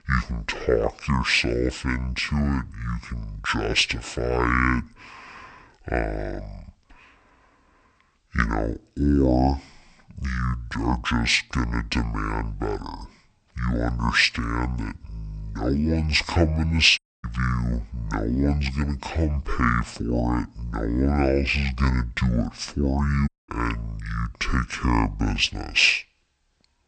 You can talk yourself into it. You can justify it. Um, you know, or you are just going to demand better. You understand that no one's coming to save you. No one's gonna come pay for it. No one else is gonna do it for you, and you take care of business.